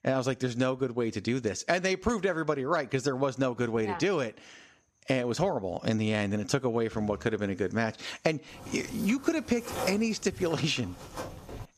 and I was like, there's no good way to do this. And they proved everybody right because there was no good way yeah. to do it. And it was horrible in the end. And it took away from what could have been a good match. And you could have picked any stipulation,